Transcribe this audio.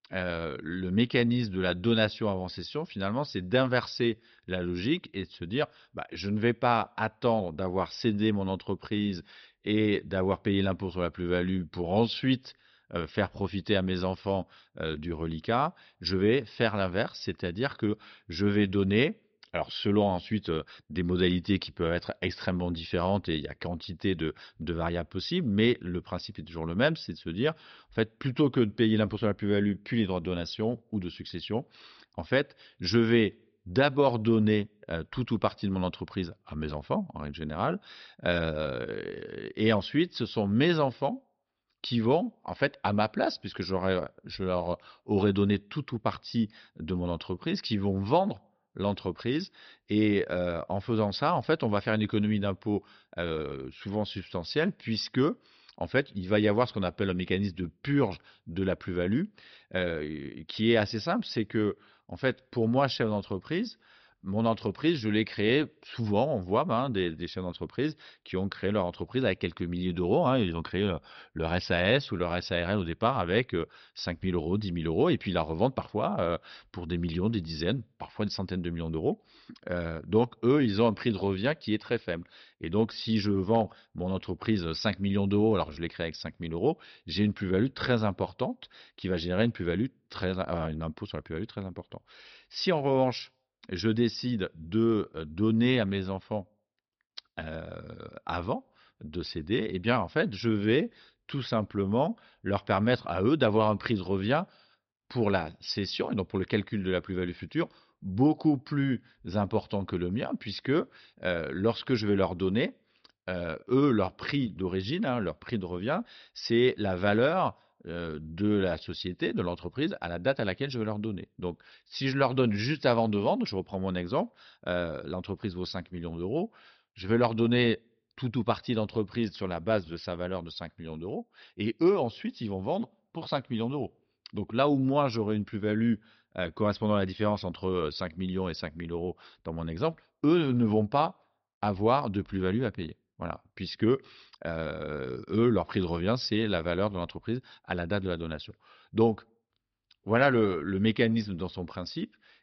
euh, le mécanisme de la donation avant cession, finalement, c'est d'inverser la logique et de se dire bah, je ne vais pas attendre d'avoir cédé mon entreprise et d'avoir payé l'impôt sur la plus-value pour ensuite euh, faire profiter à mes enfants euh, du reliquat, je vais faire l'inverse, c'est-à-dire que je vais donner alors selon ensuite euh, des modalités qui peuvent être extrêmement différentes et il y a quantité de de variables possibles, mais le principe est toujours le même, c'est de se dire en fait plutôt que de payer l'impôt sur la plus-value, puis les droits de donation ou de succession, en fait je vais d'abord donner euh, tout ou partie de mon entreprise à mes enfants en règle générale, euh, et ensuite ce sont mes enfants qui vont en fait à ma place puisque j'aurais je leur aurais donné tout ou partie de mon entreprise, qui vont vendre l'entreprise et euh, en faisant ça en fait on va faire une économie d'impôts euh, souvent substantielle puisque en fait il va y avoir ce qu'on appelle un mécanisme de purge de la plus-value euh, qui est assez simple c'est que en fait pour moi chef d'entreprise mon entreprise, je l'ai créée souvent, on voit ben, des, des chaînes d'entreprise qui ont créé leur entreprise avec quelques milliers d'euros. Hein. Ils ont créé leur SAS ou leur SARN au départ avec 5 000 euros, 10 000 euros, et puis la revendent parfois euh, pour des millions, des dizaines, parfois des centaines de millions d'euros. Euh, donc, eux, ils ont un prix de revient qui est très faible. Et donc, si je vends mon entreprise 5 millions d'euros, alors je l'ai créée avec 5 000 euros, j'ai une plus-value très importante qui va générer une plus-value très... Euh, un impôt sur la plus-value très important. Si, en revanche je décide de donner à mes enfants euh, avant de céder, et eh bien en fait je vais tout simplement leur permettre à eux d'avoir un prix de revient pour la cession, et donc pour le calcul de la plus-value future, beaucoup plus important que le mien, puisque euh, lorsque je vais leur donner. Euh, eux, leur prix d'origine, hein, leur prix de revient, c'est la valeur euh, de la société, de l'entreprise, à la date à laquelle je vais leur donner. Donc, si je leur donne juste avant de vendre, je reprends mon exemple, euh, l'entreprise vaut 5 millions d'euros, je vais leur donner tout ou partie d'entreprise sur la base de sa valeur de 5 millions d'euros, et eux, ensuite, ils vont vendre pour 5 millions d'euros. Donc, là où moi, j'aurai une plus-value euh, correspondant à la différence entre 5 millions et 5 000 euros, dans mon exemple, eux ne vont pas avoir de plus-value à payer. Voilà, puisque euh, eux, leur prix de revient, c'est la valeur de l'entreprise à la date de la donation. Donc, voilà le, le mécanisme dans son principe.